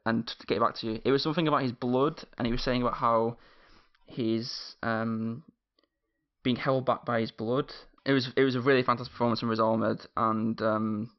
and get it back to you it was something about his blood and he was saying about how his um, being held back by his blood. It was it was a really fantastic performance from Riz Ahmed, and um,